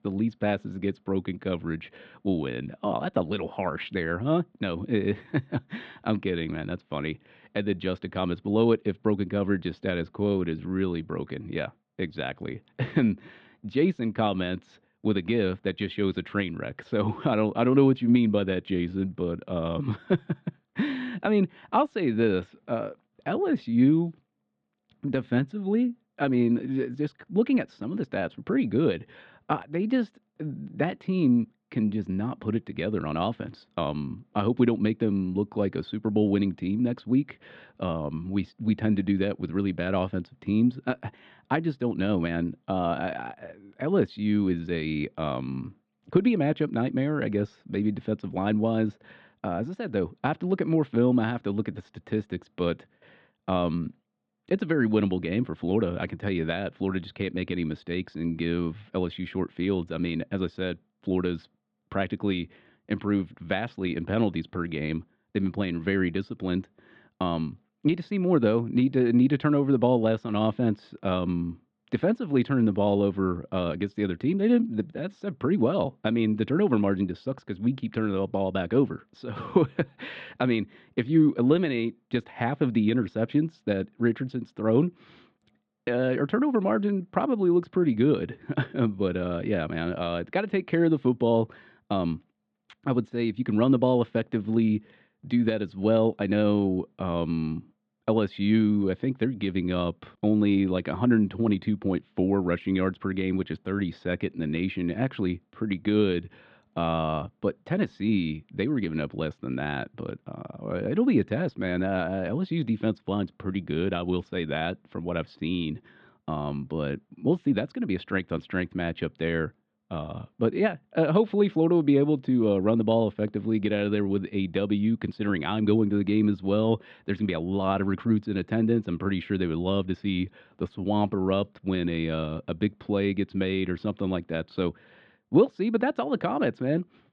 the least passes gets broken coverage will win. Oh, that's a little harsh, there, huh? No, it, I'm kidding, man. That's funny. And then Justin comments below it: If broken coverage is status quo, is really broken. Yeah, exactly. and Jason comments with a GIF that just shows a train wreck. So I don't, I don't know what you mean by that, Jason, but um. I mean, I'll say this: uh, LSU defensively. I mean, just looking at some of the stats, were pretty good. Uh, they just that team can just not put it together on offense. Um, I hope we don't make them look like a Super Bowl winning team next week. Um, we we tend to do that with really bad offensive teams. Uh, I just don't know, man. Uh, LSU is a um, could be a matchup nightmare. I guess maybe defensive line wise. Uh, as I said, though I have to look at more film, I have to look at the statistics, but um, it's a very winnable game for Florida. I can tell you that Florida just can't make any mistakes and give LSU short fields. I mean, as I said, Florida's practically improved vastly in penalties per game. They've been playing very disciplined. Um, need to see more, though. Need to need to turn over the ball less on offense. Um, Defensively turning the ball over uh, against the other team, they didn't. That's uh, pretty well. I mean, the turnover margin just sucks because we keep turning the ball back over. So, I mean, if you eliminate just half of the interceptions that Richardson's thrown, uh, our turnover margin probably looks pretty good. but uh, yeah, man, uh, it's got to take care of the football. Um, I would say if you can run the ball effectively, do that as well. I know. Um, LSU, I think they're giving up only like 122.4 rushing yards per game, which is 32nd in the nation. Actually, pretty good. Uh, but Tennessee, they were giving up less than that. But uh, it'll be a test, man. Uh, LSU's defensive line pretty good. I will say that from what I've seen. Um, but we'll see. That's going to be a strength on strength match up there. Uh, but yeah uh, hopefully florida will be able to uh, run the ball effectively get out of there with a w considering i'm going to the game as well there's going to be a lot of recruits in attendance i'm pretty sure they would love to see the swamp erupt when a, uh, a big play gets made or something like that so we'll see but that's all the comments man